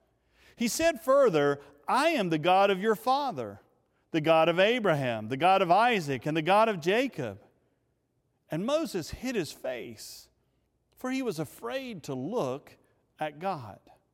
He said further, I am the God of your father, the God of Abraham, the God of Isaac, and the God of Jacob. And Moses hid his face, for he was afraid to look at God.